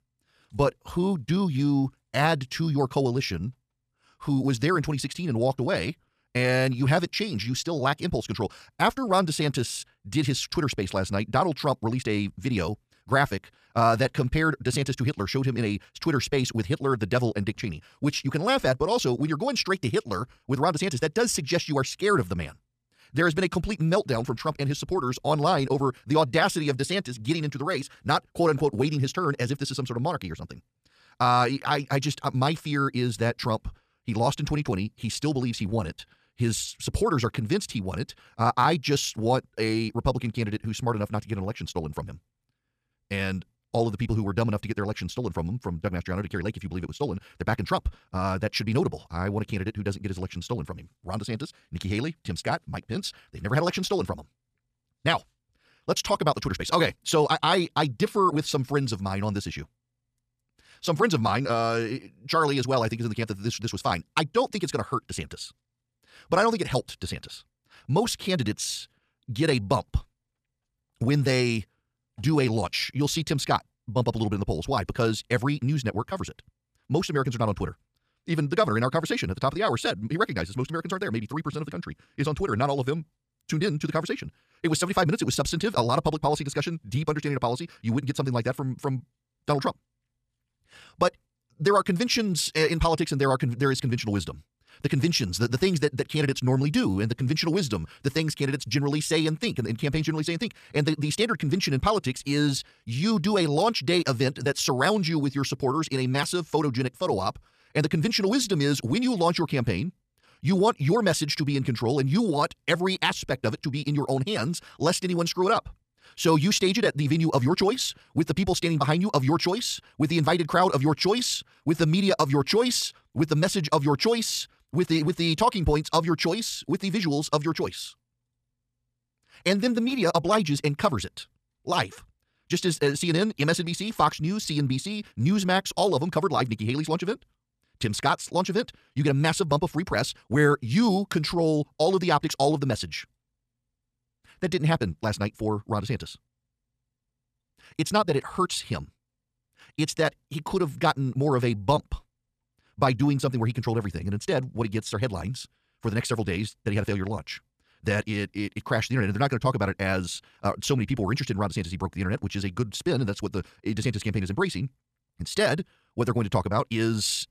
but who do you? Add to your coalition who was there in 2016 and walked away, and you haven't changed. You still lack impulse control. After Ron DeSantis did his Twitter space last night, Donald Trump released a video graphic uh, that compared DeSantis to Hitler, showed him in a Twitter space with Hitler, the devil, and Dick Cheney. Which you can laugh at, but also when you're going straight to Hitler with Ron DeSantis, that does suggest you are scared of the man. There has been a complete meltdown from Trump and his supporters online over the audacity of DeSantis getting into the race, not quote unquote waiting his turn as if this is some sort of monarchy or something. Uh, I, I just, uh, my fear is that Trump, he lost in 2020, he still believes he won it. His supporters are convinced he won it. Uh, I just want a Republican candidate who's smart enough not to get an election stolen from him. And all of the people who were dumb enough to get their election stolen from them, from Doug Mastriano to Kerry Lake, if you believe it was stolen, they're back in Trump. Uh, that should be notable. I want a candidate who doesn't get his election stolen from him. Ron DeSantis, Nikki Haley, Tim Scott, Mike Pence. They've never had elections stolen from them. Now, let's talk about the Twitter space. Okay, so I, I I differ with some friends of mine on this issue. Some friends of mine, uh, Charlie as well, I think, is in the camp that this, this was fine. I don't think it's gonna hurt DeSantis. But I don't think it helped DeSantis. Most candidates get a bump when they do a launch. You'll see Tim Scott bump up a little bit in the polls. Why? Because every news network covers it. Most Americans are not on Twitter. Even the governor, in our conversation at the top of the hour, said he recognizes most Americans aren't there. Maybe 3% of the country is on Twitter, and not all of them tuned in to the conversation. It was 75 minutes. It was substantive, a lot of public policy discussion, deep understanding of policy. You wouldn't get something like that from, from Donald Trump. But there are conventions in politics, and there, are con- there is conventional wisdom. The conventions, the, the things that, that candidates normally do, and the conventional wisdom, the things candidates generally say and think, and, and campaigns generally say and think. And the, the standard convention in politics is you do a launch day event that surrounds you with your supporters in a massive photogenic photo op. And the conventional wisdom is when you launch your campaign, you want your message to be in control and you want every aspect of it to be in your own hands, lest anyone screw it up. So you stage it at the venue of your choice, with the people standing behind you of your choice, with the invited crowd of your choice, with the media of your choice, with the message of your choice. With the with the talking points of your choice, with the visuals of your choice, and then the media obliges and covers it live, just as uh, CNN, MSNBC, Fox News, CNBC, Newsmax, all of them covered live Nikki Haley's launch event, Tim Scott's launch event. You get a massive bump of free press where you control. All of the optics, all of the message. That didn't happen last night for Ron DeSantis. It's not that it hurts him, it's that he could have gotten more of a bump by doing something where he controlled everything. And instead, what he gets are headlines for the next several days that he had a failure to launch that it, it it crashed the internet. And they're not going to talk about it as uh, so many people were interested in Ron DeSantis. he broke the internet, which is a good spin, and that's what the DeSantis campaign is embracing. Instead, what they're going to talk about is